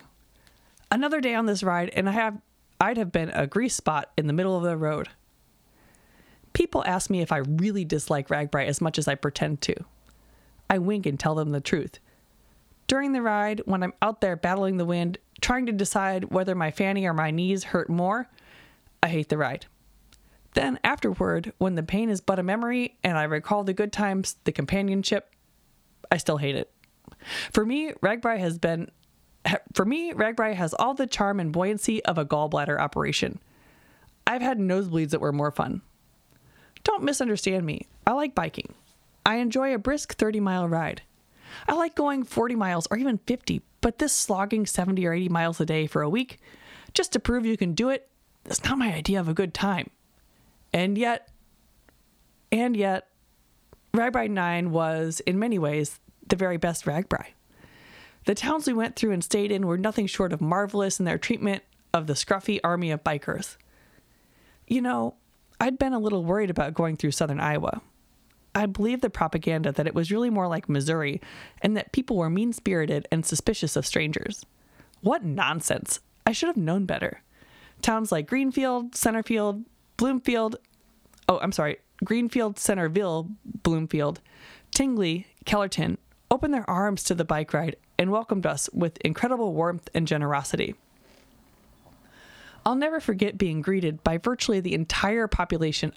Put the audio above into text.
Another day on this ride, and I have. I'd have been a grease spot in the middle of the road. People ask me if I really dislike Ragbri as much as I pretend to. I wink and tell them the truth. During the ride, when I'm out there battling the wind, trying to decide whether my fanny or my knees hurt more, I hate the ride. Then, afterward, when the pain is but a memory and I recall the good times, the companionship, I still hate it. For me, Ragbri has been. For me, ragbri has all the charm and buoyancy of a gallbladder operation. I've had nosebleeds that were more fun. Don't misunderstand me. I like biking. I enjoy a brisk 30-mile ride. I like going 40 miles or even 50. But this slogging 70 or 80 miles a day for a week, just to prove you can do it, is not my idea of a good time. And yet, and yet, ragbri nine was in many ways the very best ragbri. The towns we went through and stayed in were nothing short of marvelous in their treatment of the scruffy army of bikers. You know, I'd been a little worried about going through southern Iowa. I believed the propaganda that it was really more like Missouri and that people were mean spirited and suspicious of strangers. What nonsense! I should have known better. Towns like Greenfield, Centerfield, Bloomfield, oh, I'm sorry, Greenfield, Centerville, Bloomfield, Tingley, Kellerton opened their arms to the bike ride. And welcomed us with incredible warmth and generosity. I'll never forget being greeted by virtually the entire population